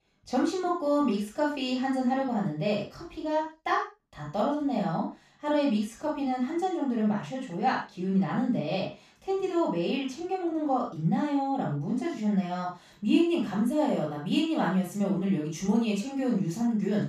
점심 먹고 믹스커피 한잔 하려고 하는데 커피가 딱다 떨어졌네요. 하루에 믹스 커피는 한잔 정도는 마셔줘야 기운이 나는데 텐디도 매일 챙겨 먹는 거 있나요?라고 문자 주셨네요. 미애님 감사해요. 나 미애님 아니었으면 오늘 여기 주머니에 챙겨 온 유산균